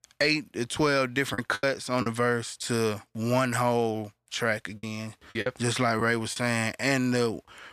eight to 12 different cuts on the verse to one whole track again. Yep. Just like Ray was saying and the